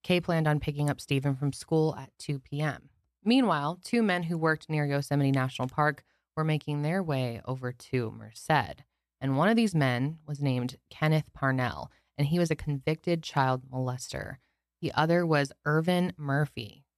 Kay planned on picking up Stephen from school at 2 p.m. Meanwhile, two men who worked near Yosemite National Park were making their way over to Merced, and one of these men was named Kenneth Parnell, and he was a convicted child molester. The other was Irvin Murphy,